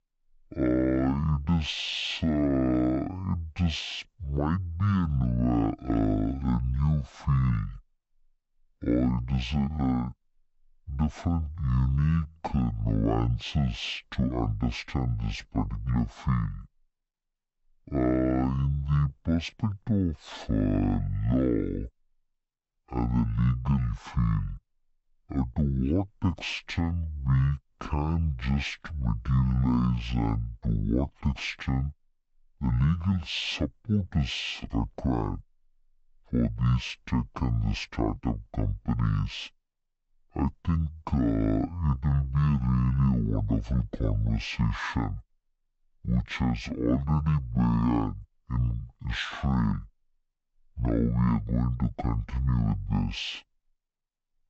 uh, it is uh, it is, might be a new, uh, new field or it is a uh, Different unique nuances to understand this particular field uh, in the perspective of uh, law and the legal field. Uh, to what extent we can just materialize, and to what extent the legal support is required for these tech and the startup companies. I think uh, it will be really a wonderful conversation, which has already began in Israel. Now we are going to continue with this.